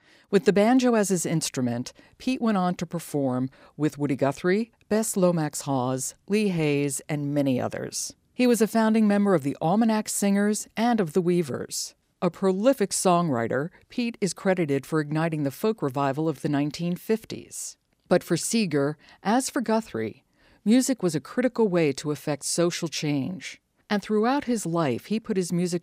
With the banjo as his instrument, Pete went on to perform with Woody Guthrie, Bess Lomax Hawes, Lee Hayes, and many others. He was a founding member of the Almanac Singers and of the Weavers. A prolific songwriter, Pete is credited for igniting the folk revival of the 1950s. But for Seeger, as for Guthrie, music was a critical way to affect social change. And throughout his life, he put his